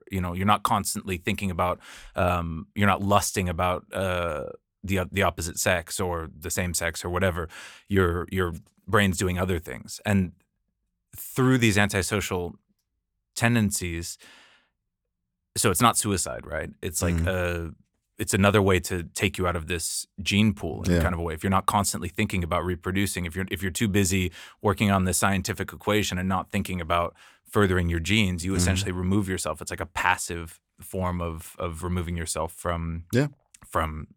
you know you're not constantly thinking about um you're not lusting about uh the the opposite sex or the same sex or whatever your your brain's doing other things and through these antisocial tendencies so it's not suicide right it's mm-hmm. like uh it's another way to take you out of this gene pool in yeah. kind of a way, if you're not constantly thinking about reproducing, if you're, if you're too busy working on the scientific equation and not thinking about furthering your genes, you essentially mm-hmm. remove yourself. It's like a passive form of, of removing yourself from, yeah. from